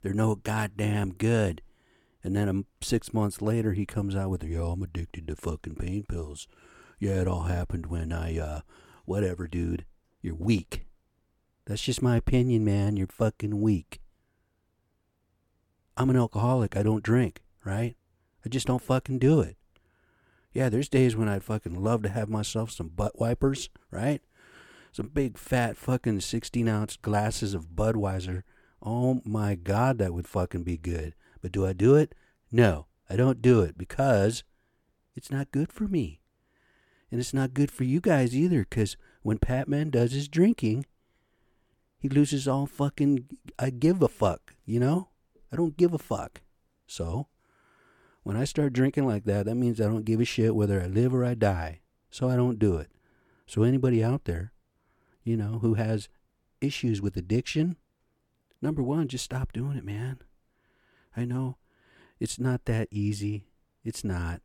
They're no goddamn good. And then um, six months later, he comes out with, yo, I'm addicted to fucking pain pills. Yeah, it all happened when I, uh, whatever, dude. You're weak. That's just my opinion, man. You're fucking weak. I'm an alcoholic. I don't drink, right? I just don't fucking do it. Yeah, there's days when I'd fucking love to have myself some butt wipers, right? Some big fat fucking sixteen-ounce glasses of Budweiser. Oh my God, that would fucking be good. But do I do it? No, I don't do it because it's not good for me, and it's not good for you guys either. Cause when Patman does his drinking, he loses all fucking. I give a fuck, you know. I don't give a fuck. So when I start drinking like that, that means I don't give a shit whether I live or I die. So I don't do it. So anybody out there you know who has issues with addiction number 1 just stop doing it man i know it's not that easy it's not